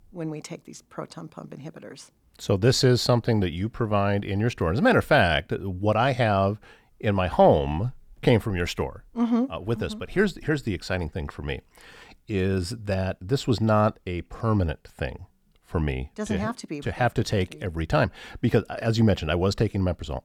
when we take these proton pump inhibitors. So this is something that you provide in your store. As a matter of fact, what I have in my home came from your store mm-hmm. uh, with this. Mm-hmm. But here's here's the exciting thing for me, is that this was not a permanent thing for me. Doesn't to, have to be to have to take every time because, as you mentioned, I was taking